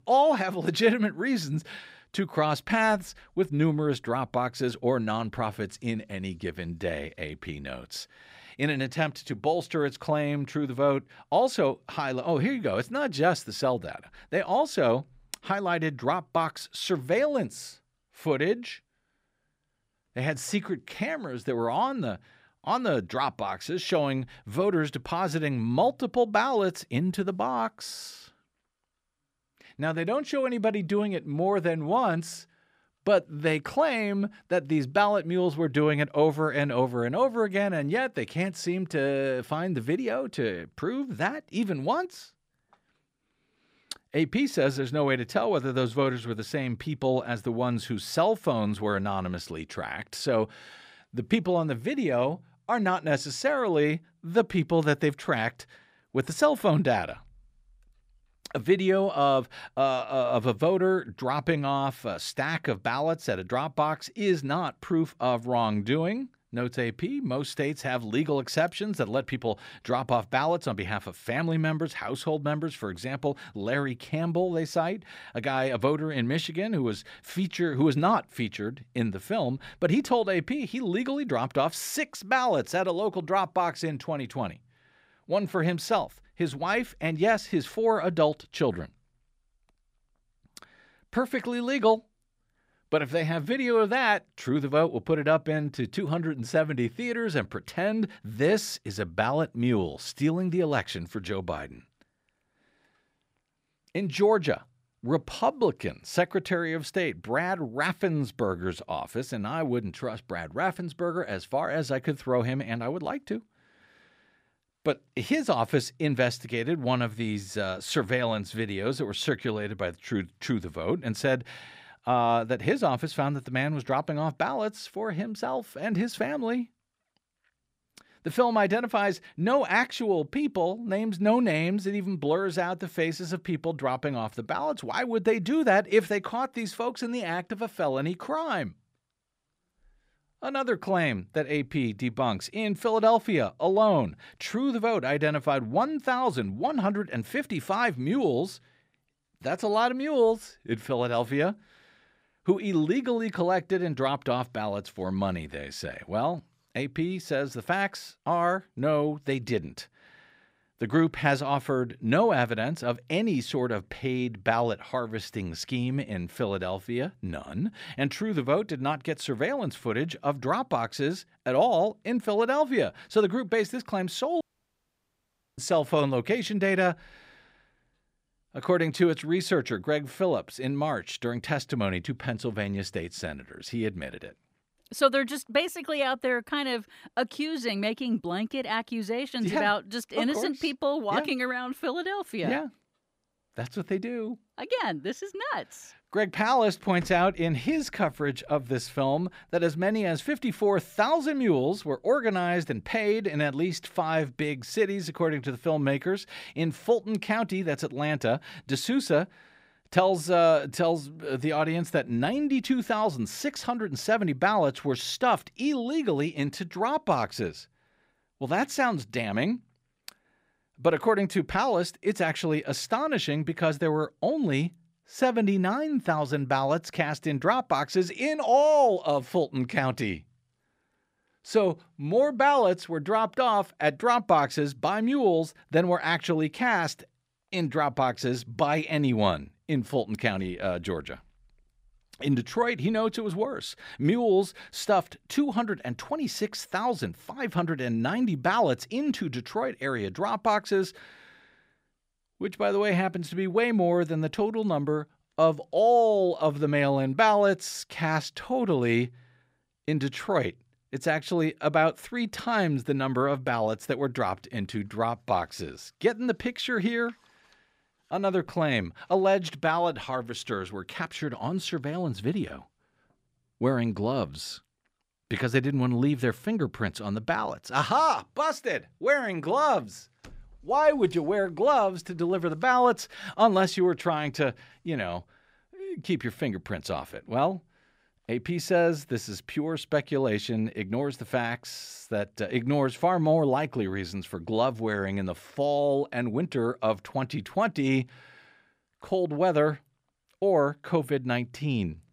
all have legitimate reasons to cross paths with numerous Dropboxes or nonprofits in any given day, AP notes. In an attempt to bolster its claim true the vote, also highlight, oh, here you go. It's not just the cell data. They also highlighted Dropbox surveillance footage. They had secret cameras that were on the on the drop boxes showing voters depositing multiple ballots into the box. Now, they don't show anybody doing it more than once, but they claim that these ballot mules were doing it over and over and over again, and yet they can't seem to find the video to prove that even once. AP says there's no way to tell whether those voters were the same people as the ones whose cell phones were anonymously tracked, so the people on the video. Are not necessarily the people that they've tracked with the cell phone data. A video of, uh, of a voter dropping off a stack of ballots at a drop box is not proof of wrongdoing notes ap most states have legal exceptions that let people drop off ballots on behalf of family members household members for example larry campbell they cite a guy a voter in michigan who was feature who was not featured in the film but he told ap he legally dropped off six ballots at a local dropbox in 2020 one for himself his wife and yes his four adult children perfectly legal but if they have video of that, True the Vote will put it up into 270 theaters and pretend this is a ballot mule stealing the election for Joe Biden. In Georgia, Republican Secretary of State Brad Raffensberger's office, and I wouldn't trust Brad Raffensberger as far as I could throw him, and I would like to. But his office investigated one of these uh, surveillance videos that were circulated by the True the Vote and said, uh, that his office found that the man was dropping off ballots for himself and his family. The film identifies no actual people, names no names. It even blurs out the faces of people dropping off the ballots. Why would they do that if they caught these folks in the act of a felony crime? Another claim that AP debunks in Philadelphia alone, True the Vote identified 1,155 mules. That's a lot of mules in Philadelphia. Who illegally collected and dropped off ballots for money, they say. Well, AP says the facts are no, they didn't. The group has offered no evidence of any sort of paid ballot harvesting scheme in Philadelphia, none. And True the Vote did not get surveillance footage of drop boxes at all in Philadelphia. So the group based this claim solely, on cell phone location data. According to its researcher, Greg Phillips, in March, during testimony to Pennsylvania state senators, he admitted it. So they're just basically out there kind of accusing, making blanket accusations yeah, about just innocent people walking yeah. around Philadelphia. Yeah that's what they do again this is nuts greg palast points out in his coverage of this film that as many as 54,000 mules were organized and paid in at least five big cities according to the filmmakers in fulton county that's atlanta de sousa tells, uh, tells the audience that 92670 ballots were stuffed illegally into drop boxes well that sounds damning but according to Pallast, it's actually astonishing because there were only 79,000 ballots cast in drop boxes in all of Fulton County. So more ballots were dropped off at drop boxes by mules than were actually cast in drop boxes by anyone in Fulton County, uh, Georgia. In Detroit, he notes it was worse. Mules stuffed 226,590 ballots into Detroit area drop boxes, which by the way happens to be way more than the total number of all of the mail-in ballots cast totally in Detroit. It's actually about 3 times the number of ballots that were dropped into drop boxes. Get in the picture here. Another claim alleged ballot harvesters were captured on surveillance video wearing gloves because they didn't want to leave their fingerprints on the ballots. Aha! Busted! Wearing gloves! Why would you wear gloves to deliver the ballots unless you were trying to, you know, keep your fingerprints off it? Well, AP says this is pure speculation, ignores the facts that uh, ignores far more likely reasons for glove wearing in the fall and winter of 2020, cold weather or COVID 19.